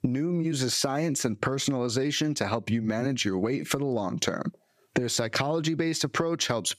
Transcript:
Noom uses science and personalization to help you manage your weight for the long term. Their psychology-based approach helps